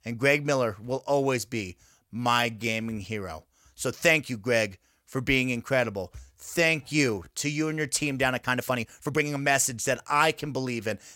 And Greg Miller will always be my gaming hero. So, thank you, Greg, for being incredible. Thank you to you and your team down at Kind of Funny for bringing a message that I can believe in,